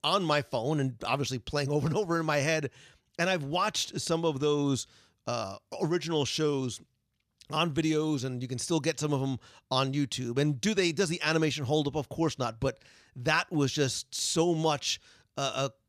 on my phone and obviously playing over and over in my head. And I've watched some of those uh, original shows on videos, and you can still get some of them on YouTube. And do they? Does the animation hold up? Of course not. But that was just so much uh, a.